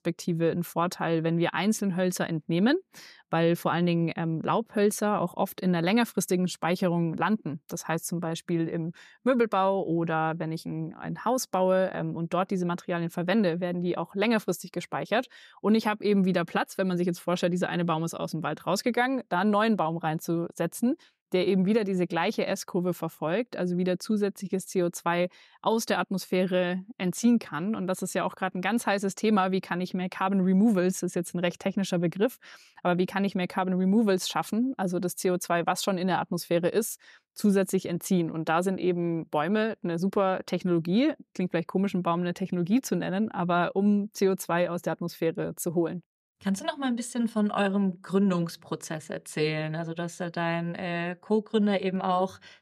einen Vorteil, wenn wir Einzelhölzer entnehmen, weil vor allen Dingen Laubhölzer auch oft in der längerfristigen Speicherung landen. Das heißt zum Beispiel, im Möbelbau oder wenn ich ein Haus baue und dort diese Materialien verwende, werden die auch längerfristig gespeichert. Und ich habe eben wieder Platz, wenn man sich jetzt vorstellt, dieser eine Baum ist aus dem Wald rausgegangen, da einen neuen Baum reinzusetzen der eben wieder diese gleiche S-Kurve verfolgt, also wieder zusätzliches CO2 aus der Atmosphäre entziehen kann und das ist ja auch gerade ein ganz heißes Thema, wie kann ich mehr Carbon Removals, das ist jetzt ein recht technischer Begriff, aber wie kann ich mehr Carbon Removals schaffen, also das CO2, was schon in der Atmosphäre ist, zusätzlich entziehen und da sind eben Bäume eine super Technologie, klingt vielleicht komisch einen Baum eine Technologie zu nennen, aber um CO2 aus der Atmosphäre zu holen. Kannst du noch mal ein bisschen von eurem Gründungsprozess erzählen? Also dass dein Co-Gründer eben auch